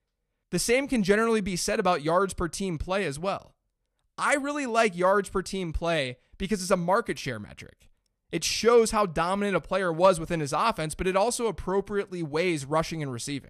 The same can generally be said about yards per team play as well. I really like yards per team play because it's a market share metric. It shows how dominant a player was within his offense, but it also appropriately weighs rushing and